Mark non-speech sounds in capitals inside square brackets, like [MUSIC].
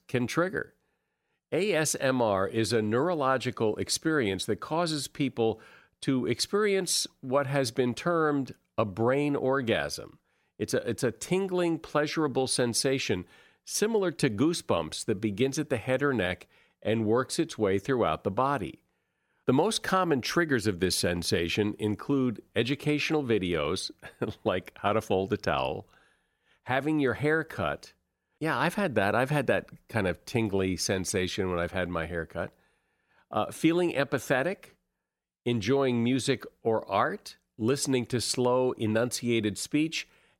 can trigger. ASMR is a neurological experience that causes people to experience what has been termed a brain orgasm. It's a, it's a tingling, pleasurable sensation similar to goosebumps that begins at the head or neck and works its way throughout the body. The most common triggers of this sensation include educational videos [LAUGHS] like how to fold a towel. Having your hair cut. Yeah, I've had that. I've had that kind of tingly sensation when I've had my hair cut. Uh, feeling empathetic, enjoying music or art, listening to slow enunciated speech,